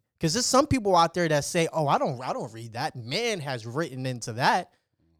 Cuz there's some people out there that say, "Oh, I don't I don't read that. Man has written into that."